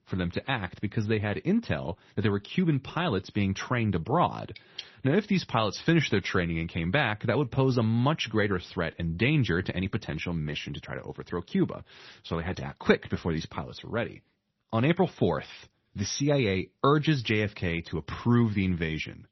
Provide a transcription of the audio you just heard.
for them to act because they had intel that there were Cuban pilots being trained abroad. Now, if these pilots finished their training and came back, that would pose a much greater threat and danger to any potential mission to try to overthrow Cuba. So they had to act quick before these pilots were ready. On April 4th, the CIA urges JFK to approve the invasion.